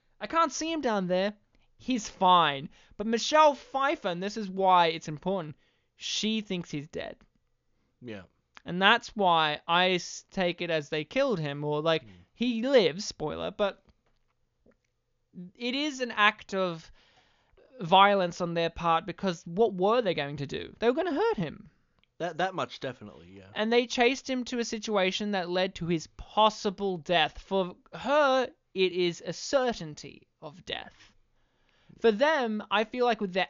I can't see him down there he's fine but michelle pfeiffer and this is why it's important she thinks he's dead yeah and that's why i take it as they killed him or like mm. he lives spoiler but it is an act of violence on their part because what were they going to do they were going to hurt him that, that much definitely yeah and they chased him to a situation that led to his possible death for her it is a certainty of death for them, I feel like with their